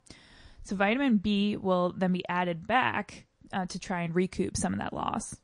so vitamin b will then be added back uh, to try and recoup some of that loss